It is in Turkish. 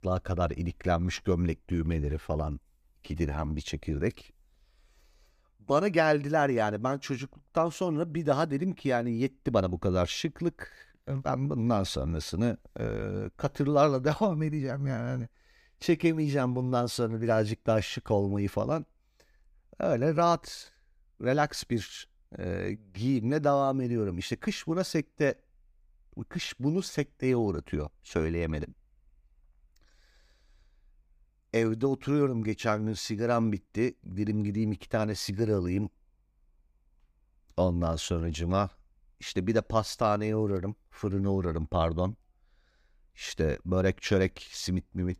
kadar iliklenmiş gömlek düğmeleri falan. hem bir çekirdek. Bana geldiler yani. Ben çocukluktan sonra bir daha dedim ki yani yetti bana bu kadar şıklık. Ben bundan sonrasını e, katırlarla devam edeceğim yani. yani. Çekemeyeceğim bundan sonra birazcık daha şık olmayı falan. Öyle rahat, relax bir e, giyimle devam ediyorum. İşte kış buna sekte. Kış bunu sekteye uğratıyor söyleyemedim. Evde oturuyorum. Geçen gün sigaram bitti. Dedim gideyim iki tane sigara alayım. Ondan sonucuma... işte bir de pastaneye uğrarım. Fırına uğrarım pardon. İşte börek, çörek, simit,